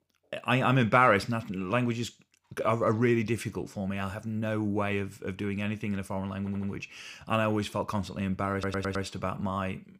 i i'm embarrassed nothing language is are really difficult for me i have no way of, of doing anything in a foreign language and i always felt constantly embarrassed about my